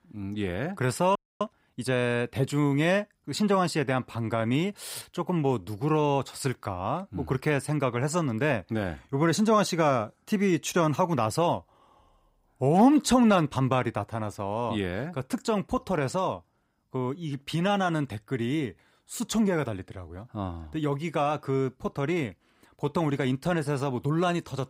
예. 그래서 이제 대중의 신정환 씨에 대한 반감이 조금 뭐 누그러졌을까 뭐 음. 그렇게 생각을 했었는데 네. 이번에 신정환 씨가 TV 출연하고 나서 엄청난 반발이 나타나서 예. 그러니까 특정 포털에서 그, 이 비난하는 댓글이 수천 개가 달리더라고요. 어. 근데 여기가 그 포털이 보통 우리가 인터넷에서 뭐 논란이